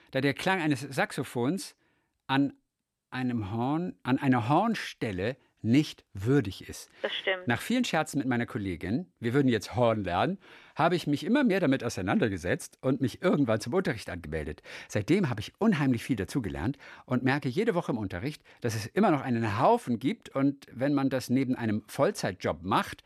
da der Klang eines Saxophons an einem Horn an einer Hornstelle nicht würdig ist. Das stimmt. Nach vielen Scherzen mit meiner Kollegin, wir würden jetzt Horn lernen, habe ich mich immer mehr damit auseinandergesetzt und mich irgendwann zum Unterricht angemeldet. Seitdem habe ich unheimlich viel dazugelernt und merke jede Woche im Unterricht, dass es immer noch einen Haufen gibt und wenn man das neben einem Vollzeitjob macht